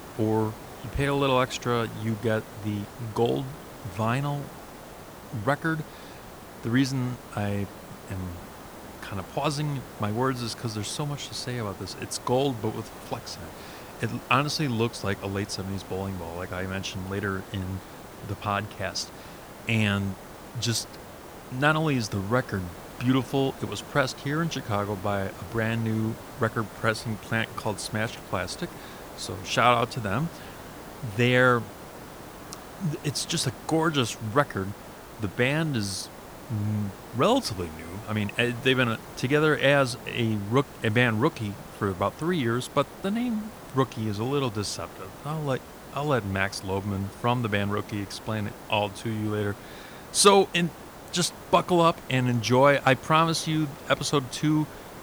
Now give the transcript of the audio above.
or if you pay a little extra, you get the gold vinyl record. The reason I am kind of pausing my words is cuz there's so much to say about this. It's gold but with flex in it. It honestly looks like a late 70s bowling ball like I mentioned later in the podcast. And just not only is the record beautiful it was pressed here in chicago by a brand new record pressing plant called smashed plastic so shout out to them they it's just a gorgeous record the band is n- relatively new i mean they've been a, together as a, rook, a band rookie for about three years but the name rookie is a little deceptive i'll let, I'll let max lobman from the band rookie explain it all to you later so in just buckle up and enjoy. I promise you episode 2